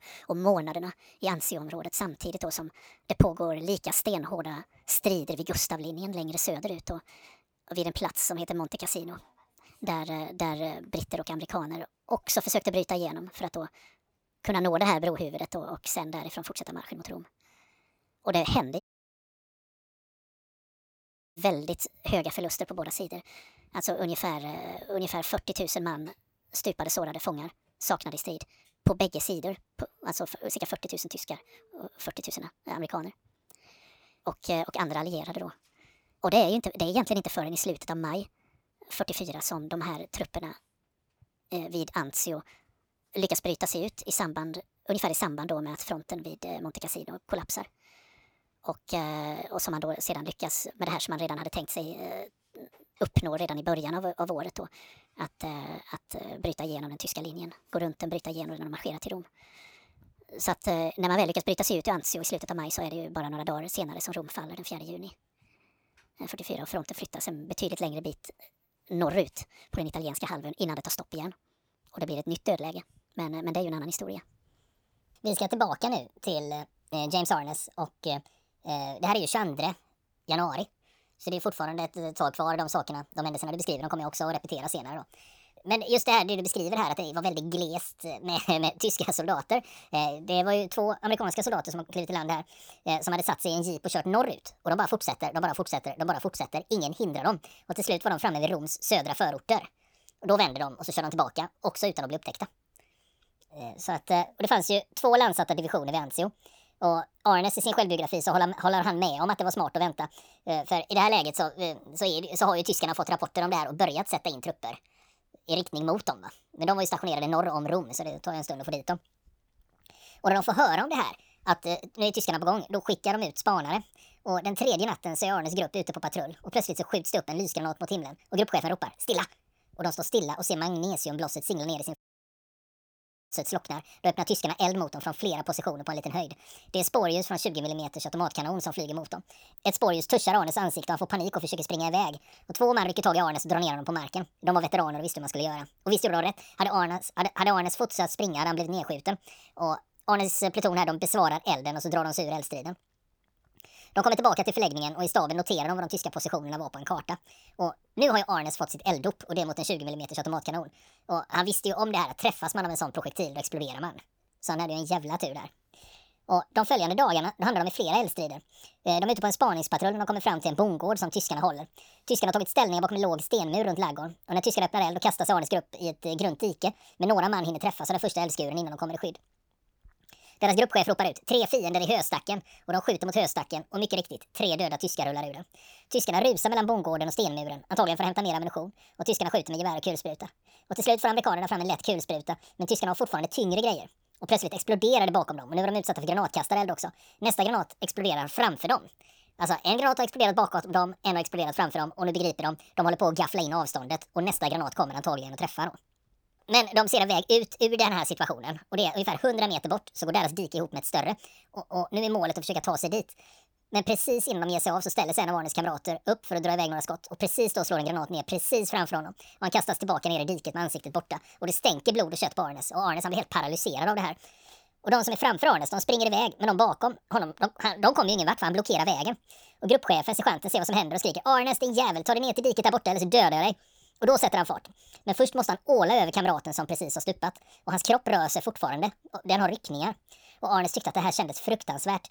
och månaderna i Anzioområdet området samtidigt då som det pågår lika stenhårda strider vid Gustavlinjen längre söderut då, och vid en plats som heter Monte Cassino. Där, där britter och amerikaner också försökte bryta igenom för att då kunna nå det här brohuvudet och sen därifrån fortsätta marschen mot Rom. Och det hände väldigt höga förluster på båda sidor. Alltså ungefär, ungefär 40 000 man stupade, sårade, fångar, saknade i strid på bägge sidor. Alltså cirka 40 000 tyskar och 40 000 amerikaner. Och, och andra allierade då. Och det är ju inte, det är egentligen inte förrän i slutet av maj 44 som de här trupperna vid Anzio lyckas bryta sig ut i samband, ungefär i samband då med att fronten vid Monte Cassino kollapsar. Och, och som man då sedan lyckas med det här som man redan hade tänkt sig uppnår redan i början av, av året då, att, äh, att äh, bryta igenom den tyska linjen, gå runt och bryta igenom den och marschera till Rom. Så att äh, när man väl lyckas bryta sig ut i Anzio i slutet av maj så är det ju bara några dagar senare som Rom faller den 4 juni 1944 äh, och fronten flyttas en betydligt längre bit norrut på den italienska halvön innan det tar stopp igen. Och det blir ett nytt dödläge. Men, men det är ju en annan historia. Vi ska tillbaka nu till eh, James Arnes. och eh, det här är ju 22 januari. Så det är fortfarande ett tag kvar, de, sakerna, de händelserna du beskriver, de kommer jag också att repetera senare. då. Men just det här det du beskriver här att det var väldigt glest med, med tyska soldater. Det var ju två amerikanska soldater som har klivit i land här som hade satt sig i en jeep och kört norrut och de bara fortsätter. De bara fortsätter. De bara fortsätter. Ingen hindrar dem. Och till slut var de framme vid Roms södra förorter. Och då vände de och så körde de tillbaka också utan att bli upptäckta. Så att, och det fanns ju två landsatta divisioner vid Antsio. Och Arnes i sin självbiografi så håller, håller han med om att det var smart att vänta. För i det här läget så, så, är, så har ju tyskarna fått rapporter om det här och börjat sätta in trupper i riktning mot dem. Va? Men de var ju stationerade norr om Rom så det tar en stund att få dit dem. Och när de får höra om det här att eh, nu är tyskarna på gång. Då skickar de ut spanare. Och den tredje natten så är Arnes grupp ute på patrull och plötsligt så skjuts det upp en lysgranat mot himlen och gruppchefen ropar stilla. Och de står stilla och ser magnesiumblosset singla ner i sin blosset slocknar, då öppnar tyskarna eld mot dem från flera positioner på en liten höjd. Det är spårljus från 20 mm automatkanon som flyger mot dem. Ett spårljus tuschar Arnes ansikte och han får panik och försöker springa iväg. Och två man rycker tag i Arnes och drar ner honom på marken. De var veteraner och visste hur man skulle göra. Och visst gjorde de rätt. Hade Arnes, hade, hade Arnes fortsatt springa hade han blivit nedskjuten. Och Arnes pluton här de besvarar elden och så drar de sig ur eldstriden. De kommer tillbaka till förläggningen och i staben noterar de vad de tyska positionerna var på en karta. Och nu har ju Arnes fått sitt elddop och det mot en 20 mm automatkanon. Och han visste ju om det här att träffas man av en sån projektil då exploderar man. Så han hade ju en jävla tur där. Och de följande dagarna då hamnar de i flera eldstrider. De är ute på en spaningspatrull och de kommer fram till en bongård som tyskarna håller. Tyskarna har tagit ställning bakom en låg stenmur runt ladugården och när tyskarna öppnar eld kastar sig Arnes grupp i ett grunt dike men några man hinner träffas av den första eldskuren innan de kommer i skydd. Deras gruppchef ropar ut ”tre fiender i höstacken” och de skjuter mot höstacken och mycket riktigt tre döda tyskar rullar ur den. Tyskarna rusar mellan bongården och stenmuren, antagligen för att hämta mer ammunition, och tyskarna skjuter med gevär och kulspruta. Och till slut får amerikanerna fram en lätt kulspruta, men tyskarna har fortfarande tyngre grejer. Och plötsligt exploderade bakom dem, och nu var de utsatta för granatkastareld också. Nästa granat exploderar framför dem. Alltså, en granat har exploderat bakom dem, en har exploderat framför dem, och nu begriper de, de håller på att gaffla in avståndet, och nästa granat kommer antagligen att träffa dem. Men de ser en väg ut ur den här situationen och det är ungefär 100 meter bort så går deras dike ihop med ett större. Och, och nu är målet att försöka ta sig dit. Men precis innan de ger sig av så ställer sig en av Arnes kamrater upp för att dra iväg några skott och precis då slår en granat ner precis framför honom. Och han kastas tillbaka ner i diket med ansiktet borta. Och det stänker blod och kött på Arnes och Arnes han blir helt paralyserad av det här. Och de som är framför Arnes, de springer iväg, men de bakom honom, de, de kommer ju ingen vart, för han blockerar vägen. Och gruppchefen, sergeanten, ser vad som händer och skriker Arnes, din jävel, ta dig ner till diket där borta eller så dödar jag dig. Och då sätter han fart. Men först måste han åla över kamraten som precis har stupat. Och hans kropp rör sig fortfarande. Och den har ryckningar. Och Arnes tyckte att det här kändes fruktansvärt